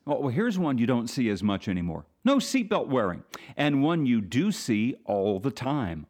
well here's one you don't see as much anymore no seatbelt wearing and one you do see all the time